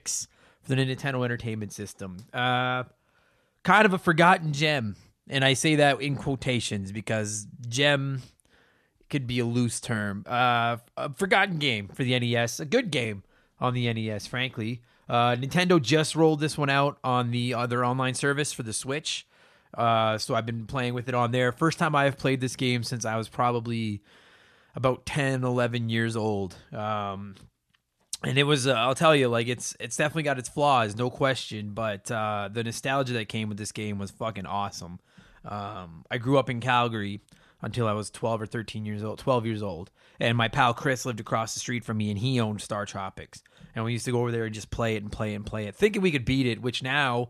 for the Nintendo Entertainment System. Uh, kind of a forgotten gem and i say that in quotations because gem could be a loose term, uh, a forgotten game for the nes, a good game on the nes, frankly. Uh, nintendo just rolled this one out on the other online service for the switch. Uh, so i've been playing with it on there. first time i have played this game since i was probably about 10, 11 years old. Um, and it was, uh, i'll tell you, like it's, it's definitely got its flaws, no question, but uh, the nostalgia that came with this game was fucking awesome. Um I grew up in Calgary until I was twelve or thirteen years old, twelve years old. And my pal Chris lived across the street from me and he owned Star Tropics. And we used to go over there and just play it and play and play it. Thinking we could beat it, which now,